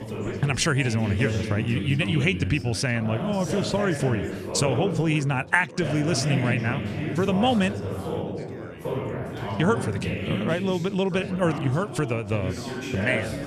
and I'm sure he doesn't want to hear this, right? You you, you hate the people saying like, "Oh, I feel sorry for you." So hopefully, he's not actively listening right now. For the moment, you hurt for the kid, right? A little bit, little bit, or you hurt for the the the man,